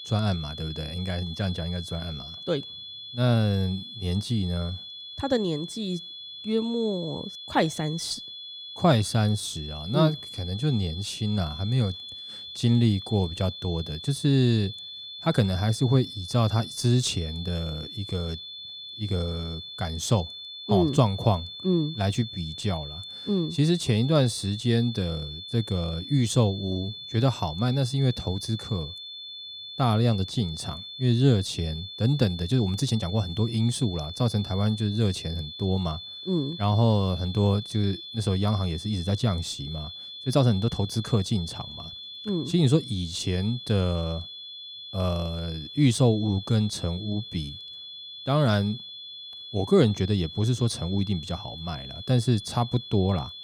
专案嘛，对不对？应该你这样讲应该是专案嘛，对。那年纪呢？他的年纪。约末快三十，快三十啊，那可能就年轻呐、啊嗯，还没有经历过比较多的，就是他可能还是会依照他之前的一个一个感受哦状况、嗯，嗯，来去比较啦。嗯，其实前一段时间的这个预售屋觉得好卖，那是因为投资客大量的进场，因为热钱等等的，就是我们之前讲过很多因素啦，造成台湾就是热钱很多嘛。嗯，然后很多就是那时候央行也是一直在降息嘛，所以造成很多投资客进场嘛。嗯，其实你说以前的呃预售屋跟成屋比，当然我个人觉得也不是说成屋一定比较好卖了，但是差不多啦